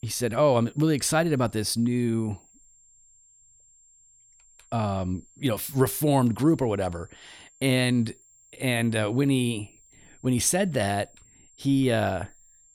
he said, Oh, I'm really excited about this new, um, you know, reformed group or whatever. And, and, uh, when he, when he said that he, uh,